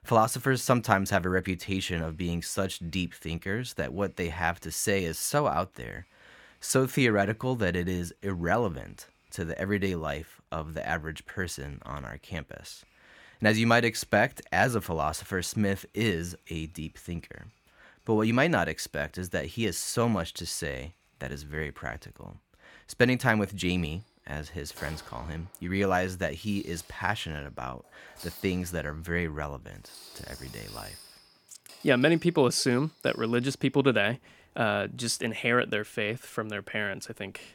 Philosophers sometimes have a reputation of being such deep thinkers that what they have to say is so out there, so theoretical, that it is irrelevant to the everyday life of the average person on our campus. And as you might expect, as a philosopher, Smith is a deep thinker. But what you might not expect is that he has so much to say that is very practical. Spending time with Jamie, as his friends call him, you realize that he is passionate about the things that are very relevant to everyday life. Yeah, many people assume that religious people today uh, just inherit their faith from their parents. I think